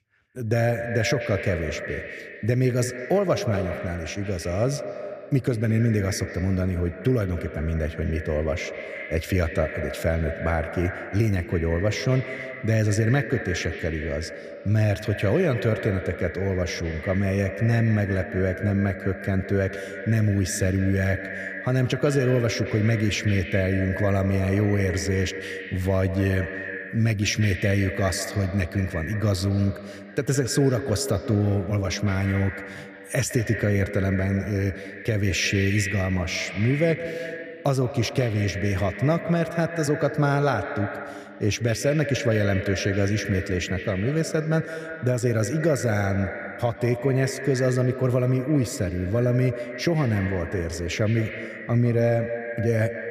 de, de sokkal kevésbé. De még az olvasmányoknál is igaz az, Miközben én mindig azt szoktam mondani, hogy tulajdonképpen mindegy, hogy mit olvas egy fiatal, vagy egy felnőtt bárki, lényeg, hogy olvasson, de ez azért megkötésekkel igaz. Mert hogyha olyan történeteket olvasunk, amelyek nem meglepőek, nem meghökkentőek, nem újszerűek, hanem csak azért olvasjuk, hogy megismételjünk valamilyen jó érzést, vagy megismételjük azt, hogy nekünk van igazunk. Tehát ezek szórakoztató olvasmányok, Esztétika értelemben kevés izgalmas művek, azok is kevésbé hatnak, mert hát azokat már láttuk, és persze ennek is van jelentősége az ismétlésnek a művészetben, de azért az igazán hatékony eszköz az, amikor valami újszerű, valami soha nem volt érzés, ami, amire ugye